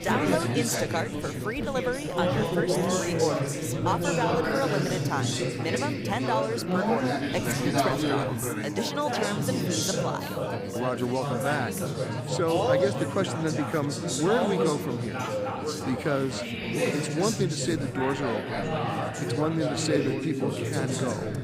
Download Instacart for free delivery on your first three orders. Offer valid for a limited time time. Minimum $10 per order. Excludes restaurants. Additional terms and fees apply. Roger, welcome back. So I guess the question then becomes, where do we go from here? Because it's one thing to say the doors are open. It's one thing to say that people can go.